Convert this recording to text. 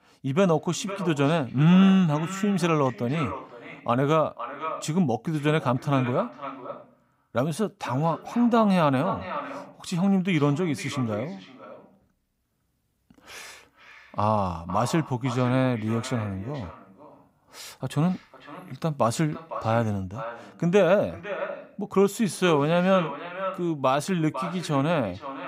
입에 넣고 씹기도 전에 음 하고 추임새를 넣었더니 아내가 지금 먹기도 전에 감탄한 거야? 그면서 당황, 황당해하네요. 혹시 형님도 이런 적 있으신가요? 아 맛을 보기 전에 리액션하는 거. 아 저는 일단 맛을 봐야 되는데. 근데 뭐 그럴 수 있어요. 왜냐하면 그 맛을 느끼기 전에